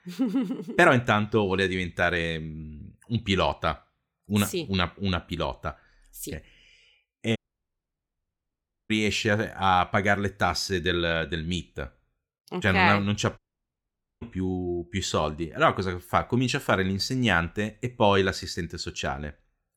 però intanto voleva diventare un pilota, una, sì. una, una pilota. Sì, okay. eh, riesce a, a pagare le tasse del, del MIT. Okay. cioè non, ha, non, c'ha più, hanno più, più soldi allora cosa fa? Comincia a fare l'insegnante e poi l'assistente sociale